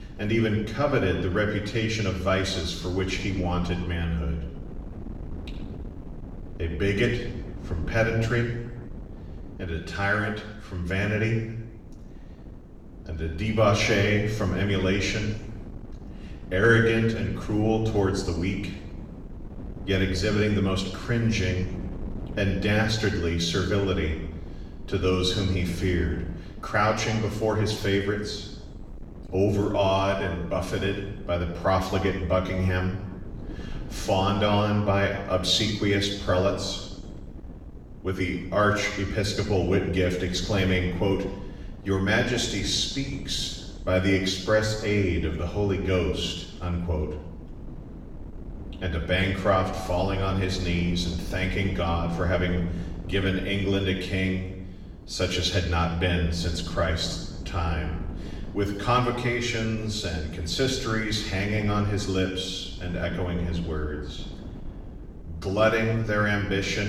and even coveted the reputation of vices for which he wanted manhood. A bigot from pedantry, and a tyrant from vanity, and a debauchee from emulation, arrogant and cruel towards the weak, yet exhibiting the most cringing and dastardly servility to those whom he feared, crouching before his favorites. Overawed and buffeted by the profligate Buckingham, fawned on by obsequious prelates, with the arch-episcopal witgift exclaiming, quote, "Your Majesty speaks by the express aid of the Holy Ghost!" Unquote. and a Bancroft falling on his knees and thanking God for having given England a king such as had not been since Christ's time. With convocations and consistories hanging on his lips and echoing his words, glutting their